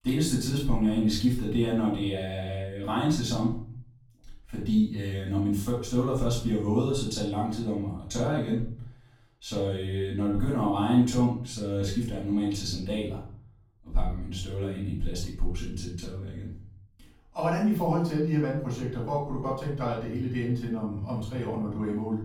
Det eneste tidspunkt, jeg egentlig skifter, det er, når det er regnsæson. Fordi når mine støvler først bliver våde, så tager det lang tid om at tørre igen. Så når det begynder at regne tungt, så skifter jeg normalt til sandaler. Og pakker mine støvler ind i en plastikpose, indtil det tørrer igen. Og hvordan i forhold til alle de her vandprojekter? Hvor kunne du godt tænke dig, at det hele det endte hen om, om tre år, når du er i mål?